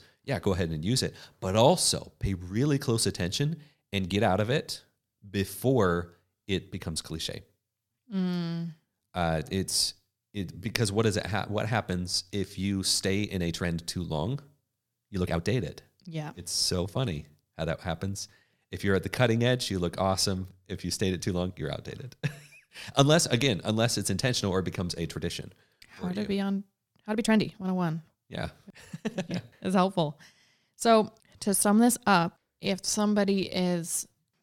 yeah, go ahead and use it, but also pay really close attention and get out of it before it becomes cliche. Mm. Uh, it's it because what does it ha- what happens if you stay in a trend too long, you look outdated. Yeah, it's so funny how that happens. If you're at the cutting edge, you look awesome. If you stayed it too long, you're outdated. unless again, unless it's intentional or it becomes a tradition. How to you. be on? How to be trendy? One hundred and one. Yeah, yeah it's helpful. So to sum this up, if somebody is